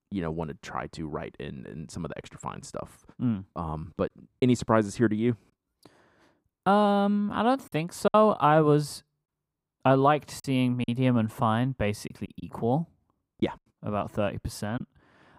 you know, want to try to write in, in some of the extra fine stuff. Mm. Um, but any surprises here to you? Um, I don't think so. I was. I liked seeing medium and fine basically equal. Yeah. About 30%. Mm-hmm.